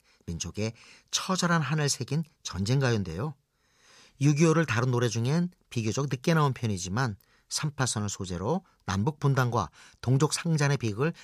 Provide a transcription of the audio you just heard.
민족의 처절한 한을 새긴 전쟁가요인데요. 6.25를 다룬 노래 중엔 비교적 늦게 나온 편이지만 38선을 소재로 남북분단과 동족상잔의 비극을